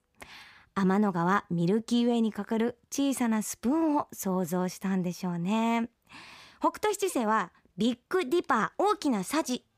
。天の川ミルキーウェイにかかる小さなスプーンを想像したんでしょうね。北斗七世はビッグディパー、大きなサジ。